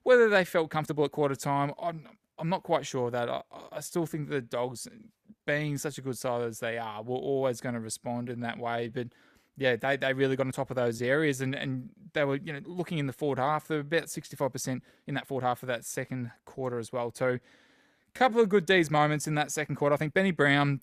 Whether they felt comfortable at quarter time, I'm, I'm not quite sure that. I, I still think the Dogs, being such a good side as they are, were always going to respond in that way. But, yeah, they, they really got on top of those areas. And, and they were you know looking in the fourth half. They were about 65% in that fourth half of that second quarter as well, too. A couple of good D's moments in that second quarter. I think Benny Brown